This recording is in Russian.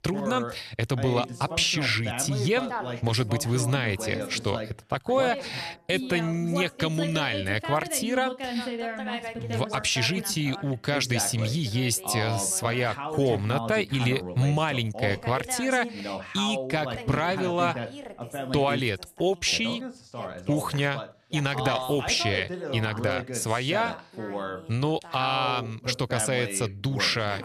трудно. Это было общежитие. Может быть, вы знаете, что это такое. Это не коммунальная квартира в общежитии у каждой семьи есть своя комната или маленькая квартира и, как правило, туалет общий, кухня иногда общая, иногда своя. Ну а что касается душа